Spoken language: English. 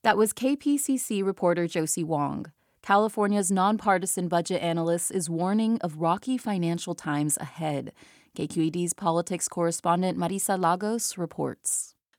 That was KPCC reporter Josie Wong. California's nonpartisan budget analyst is warning of rocky financial times ahead. KQED's politics correspondent Marisa Lagos reports.